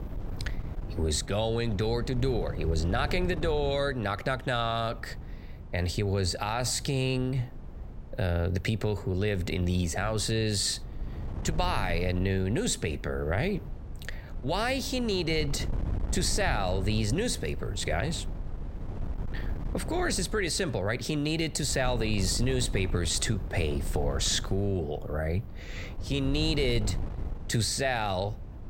He was going door to door. He was knocking the door, knock, knock, knock, and he was asking uh, the people who lived in these houses to buy a new newspaper, right? Why he needed to sell these newspapers, guys? Of course, it's pretty simple, right? He needed to sell these newspapers to pay for school, right? He needed to sell